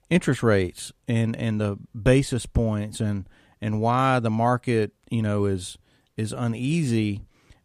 interest rates and, and the basis points and, and why the market, you know, is is uneasy?